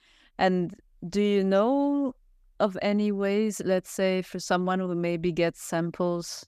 And do you know of any ways, let's say for someone who maybe gets samples